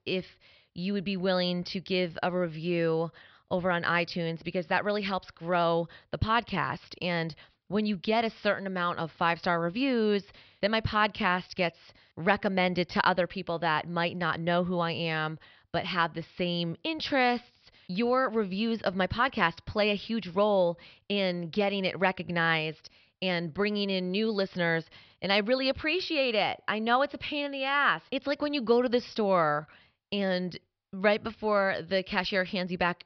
if you would be willing to give a review over on iTunes because that really helps grow the podcast. And when you get a certain amount of five star reviews, then my podcast gets recommended to other people that might not know who I am but have the same interests. Your reviews of my podcast play a huge role in getting it recognized. And bringing in new listeners. And I really appreciate it. I know it's a pain in the ass. It's like when you go to the store, and right before the cashier hands you back